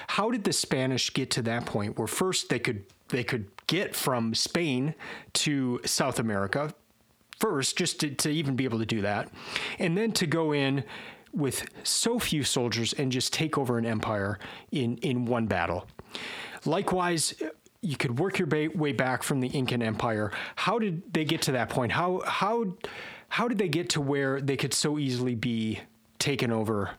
How did the Spanish get to that point where first they could they could get from Spain to South America first just to, to even be able to do that, And then to go in with so few soldiers and just take over an empire in, in one battle? Likewise, you could work your way back from the incan empire how did they get to that point how how how did they get to where they could so easily be taken over